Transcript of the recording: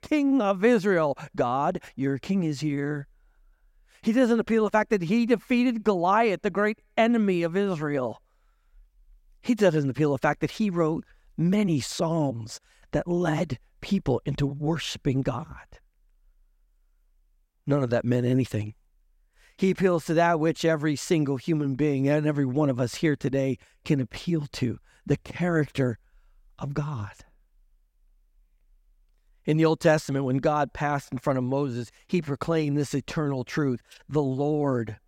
king of Israel. God, your king is here. He doesn't appeal to the fact that he defeated Goliath, the great enemy of Israel. He doesn't appeal to the fact that he wrote many Psalms that led people into worshiping God. None of that meant anything. He appeals to that which every single human being and every one of us here today can appeal to the character of God. In the Old Testament, when God passed in front of Moses, he proclaimed this eternal truth the Lord,